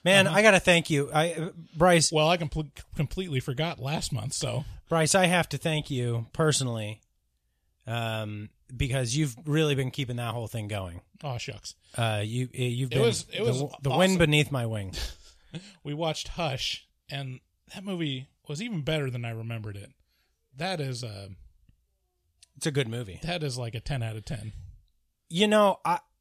man uh-huh. i gotta thank you i bryce well i completely forgot last month so bryce i have to thank you personally um, because you've really been keeping that whole thing going oh shucks uh, you, you've you been it was, it was the, the awesome. wind beneath my wings. we watched hush and that movie was even better than i remembered it that is a uh, it's a good movie. That is like a ten out of ten. You know,